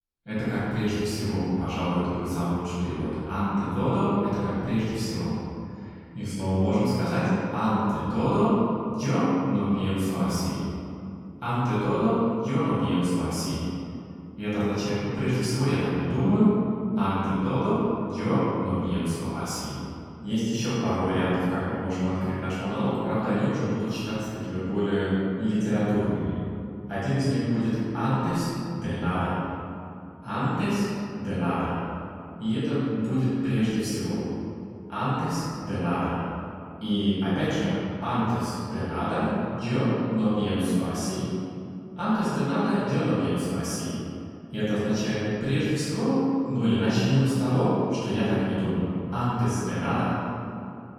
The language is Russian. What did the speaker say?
Это как прежде всего. Пожалуй, это будет самый лучший перевод. Ante todo – это как прежде всего. И снова можем сказать ante todo, yo no pienso así. Ante todo, yo no pienso así. И это означает, ну, прежде всего, я так не думаю. Ante todo, yo no pienso así. Есть еще пару вариантов, как мы можем открыть наш монолог. Правда, они уже будут считаться такими более литературными. Один из них будет antes de nada. Antes de nada. И это будет прежде всего. Antes de nada. И опять же, antes de nada, yo no pienso así. Antes de nada, yo no pienso así. И это означает прежде всего, ну или начнем с того, что я так не думаю, надо.